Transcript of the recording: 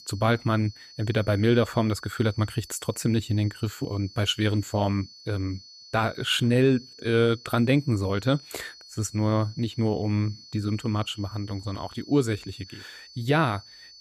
sobald man entweder bei milder Form das Gefühl hat man kriegt es trotzdem nicht in den Griff und bei schweren Formen ähm, da schnell äh, dran denken sollte dass es nur nicht nur um die symptomatische Behandlung sondern auch die ursächliche geht ja